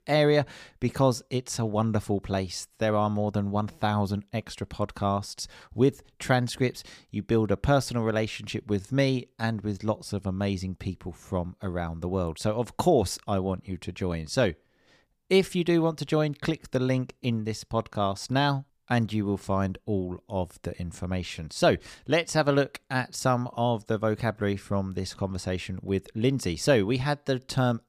area because it's a wonderful place. There are more than 1,000 extra podcasts with transcripts. You build a personal relationship with me and with lots of amazing people from around the world. So, of course, I want you to join. So, if you do want to join, click the link in this podcast now. And you will find all of the information. So let's have a look at some of the vocabulary from this conversation with Lindsay. So we had the term